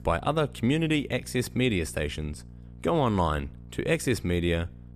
by other community access media stations go online to